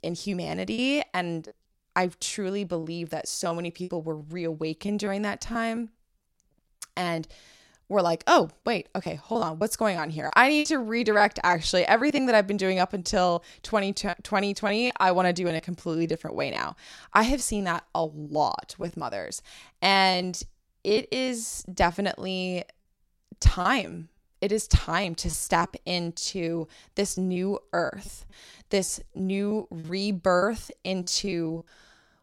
in humanity. And I truly believe that so many people were reawakened during that time and were like, oh, wait, okay, hold on. What's going on here? I need to redirect actually everything that I've been doing up until 20, 2020, I want to do in a completely different way now. I have seen that a lot with mothers. And it is definitely time. It is time to step into this new earth, this new rebirth into